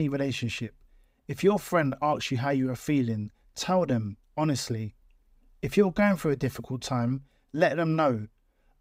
relationship. If your friend asks you how you are feeling, tell them honestly. If you're going through a difficult time, let them know.